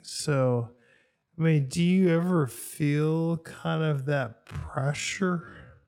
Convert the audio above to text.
So, I mean, do you ever feel kind of that pressure?